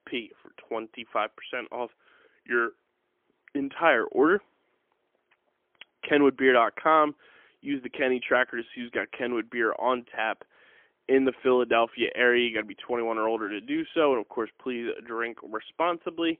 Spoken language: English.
for 25% off your entire order. Kenwoodbeer.com. Use the Kenny tracker to see who's got Kenwood Beer on tap in the Philadelphia area. You gotta be 21 or older to do so. And of course, please drink responsibly.